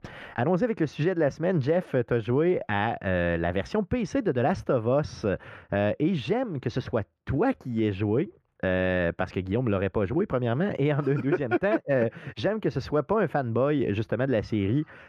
Allons-y avec le sujet de la semaine. Jeff, as joué à euh, la version PC de The Last of Us, euh, et j'aime que ce soit toi qui y aies joué. Euh, parce que Guillaume ne l'aurait pas joué, premièrement, et en deux, deuxième temps, euh, j'aime que ce ne soit pas un fanboy justement de la série